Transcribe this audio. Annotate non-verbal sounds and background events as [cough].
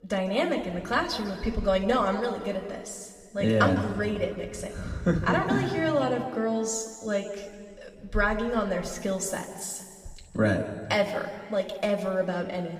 dynamic in the classroom of people going no i'm really good at this like yeah. i'm great at mixing [laughs] i don't really hear a lot of girls like bragging on their skill sets right ever like ever about